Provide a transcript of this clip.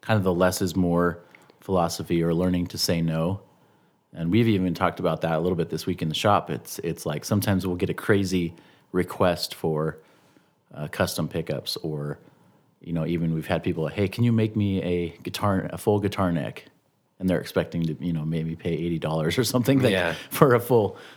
kind of the less is more philosophy or learning to say no. And we've even talked about that a little bit this week in the shop. It's it's like sometimes we'll get a crazy request for uh, custom pickups, or you know, even we've had people. Hey, can you make me a guitar, a full guitar neck? And they're expecting to, you know, maybe pay eighty dollars or something that, yeah. for a full